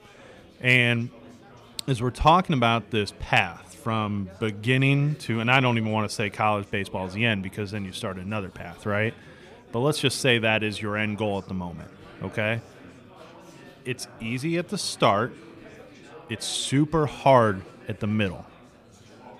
and is we're talking about this path from beginning to, and I don't even want to say college baseball is the end because then you start another path, right? But let's just say that is your end goal at the moment, okay? It's easy at the start. It's super hard at the middle,